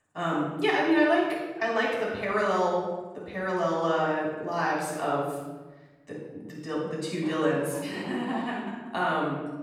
Um, yeah, I mean, I like I like the parallel the parallel uh, lives of. The, the the two Dylans, um,